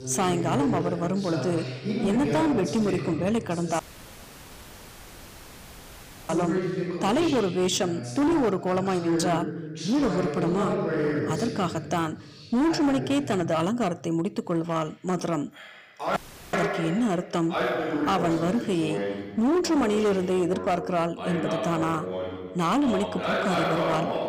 சாயங்காலம் அவர் வரும்பொழுது பொழுது என்னத்தான் வெட்டி முறிக்கும் வேலை கடந்தாலும் தலை ஒரு வேஷம் துணி ஒரு கோலமாய் நின்றால் வீடு உருப்படமா அதற்காகத்தான் மூன்று மணிக்கே தனது அலங்காரத்தை முடித்துக்கொள்வாள் கொள்வாள் மதுரம் அதற்கு என்ன அர்த்தம் அவன் வருகையை மூன்று மணியிலிருந்தே எதிர்பார்க்கிறாள் என்பது தானா நாலு மணிக்கு பூக்காரி வருவாள்